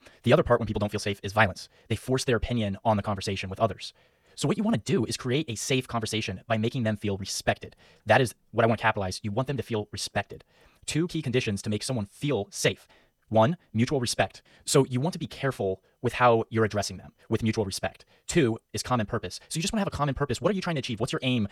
The other part when people don't feel safe is violence, they force their opinion on the conversation with others. So, what you want to do is create a safe conversation by making them feel respected. That is what I want to capitalize. You want them to feel respected. Two key conditions to make someone feel safe one, mutual respect. So, you want to be careful with how you're addressing them with mutual respect. Two, is common purpose. So you just want to have a common purpose. What are you trying to achieve? What's your aim